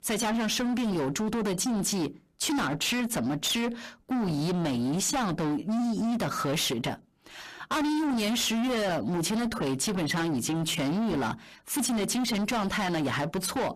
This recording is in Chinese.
再加上生病，有诸多的禁忌。去哪儿吃？怎么吃？顾怡每一项都一一的核实着。二零一五年十月，母亲的腿基本上已经痊愈了，父亲的精神状态呢也还不错